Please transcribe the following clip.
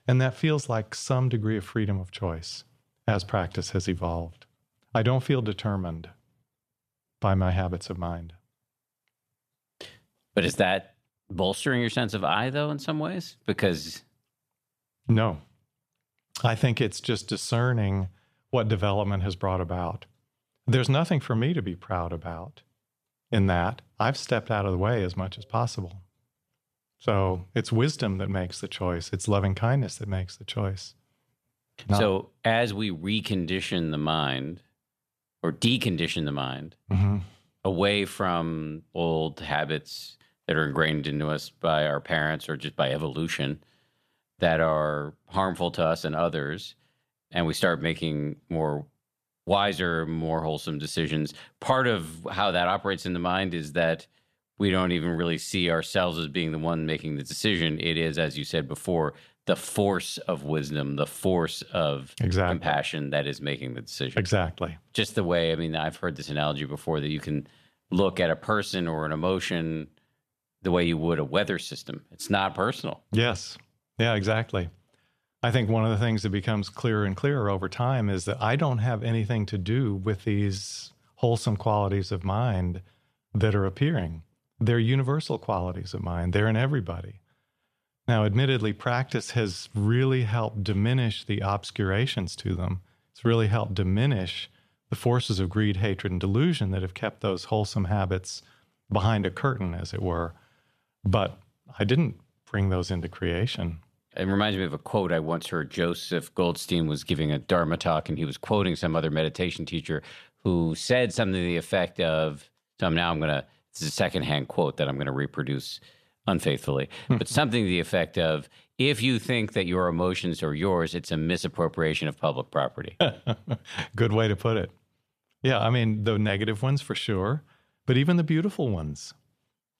And that feels like some degree of freedom of choice as practice has evolved. I don't feel determined by my habits of mind. But is that bolstering your sense of I, though, in some ways? Because. No. I think it's just discerning what development has brought about. There's nothing for me to be proud about in that I've stepped out of the way as much as possible. So it's wisdom that makes the choice, it's loving kindness that makes the choice. Not so as we recondition the mind or decondition the mind mm-hmm. away from old habits, that are ingrained into us by our parents or just by evolution that are harmful to us and others. And we start making more wiser, more wholesome decisions. Part of how that operates in the mind is that we don't even really see ourselves as being the one making the decision. It is, as you said before, the force of wisdom, the force of exactly. compassion that is making the decision. Exactly. Just the way, I mean, I've heard this analogy before that you can look at a person or an emotion. The way you would a weather system. It's not personal. Yes. Yeah, exactly. I think one of the things that becomes clearer and clearer over time is that I don't have anything to do with these wholesome qualities of mind that are appearing. They're universal qualities of mind, they're in everybody. Now, admittedly, practice has really helped diminish the obscurations to them. It's really helped diminish the forces of greed, hatred, and delusion that have kept those wholesome habits behind a curtain, as it were. But I didn't bring those into creation. It reminds me of a quote I once heard Joseph Goldstein was giving a Dharma talk, and he was quoting some other meditation teacher who said something to the effect of so now I'm going to, it's a secondhand quote that I'm going to reproduce unfaithfully, but something to the effect of if you think that your emotions are yours, it's a misappropriation of public property. Good way to put it. Yeah, I mean, the negative ones for sure, but even the beautiful ones